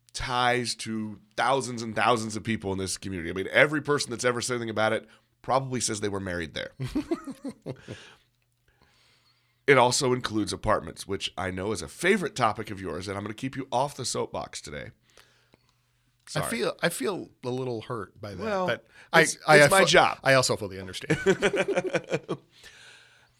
ties to thousands and thousands of people in this community. I mean, every person that's ever said anything about it probably says they were married there. it also includes apartments, which I know is a favorite topic of yours, and I'm gonna keep you off the soapbox today. Sorry. I feel I feel a little hurt by that, well, but it's, I, it's I, my uh, fl- job. I also fully understand.